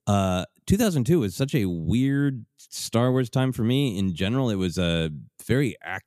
Uh, 2002 was such a weird Star Wars time for me. In general, it was a very